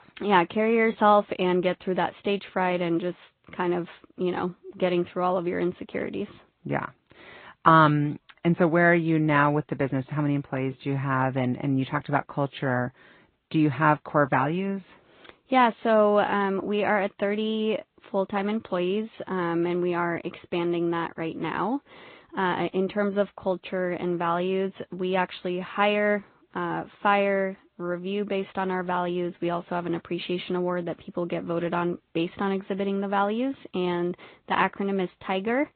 Yeah, carry yourself and get through that stage fright and just kind of you know getting through all of your insecurities. Yeah. Um, and so, where are you now with the business? How many employees do you have? And and you talked about culture. Do you have core values? Yeah. So um, we are at thirty full time employees, um, and we are expanding that right now. Uh, in terms of culture and values, we actually hire, uh, fire. Review based on our values. We also have an appreciation award that people get voted on based on exhibiting the values. And the acronym is TIGER